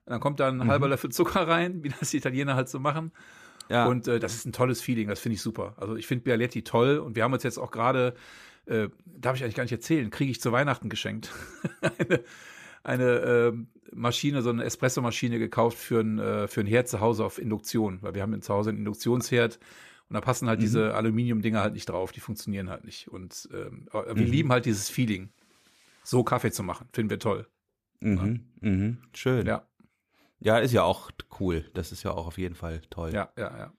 dann kommt da ein mhm. halber Löffel Zucker rein, wie das die Italiener halt so machen. Ja. Und äh, das ist ein tolles Feeling, das finde ich super. Also ich finde Bialetti toll. Und wir haben uns jetzt auch gerade, äh, darf ich eigentlich gar nicht erzählen, kriege ich zu Weihnachten geschenkt. eine eine äh, Maschine, so eine espressomaschine gekauft für ein, äh, für ein Herd zu Hause auf Induktion. Weil wir haben zu Hause ein Induktionsherd. Und da passen halt mhm. diese Aluminium-Dinger halt nicht drauf. Die funktionieren halt nicht. Und äh, wir mhm. lieben halt dieses Feeling. So Kaffee zu machen, finden wir toll. Mm-hmm, ja. Mm-hmm, schön. Ja, ja, ist ja auch cool. Das ist ja auch auf jeden Fall toll. Ja, ja, ja.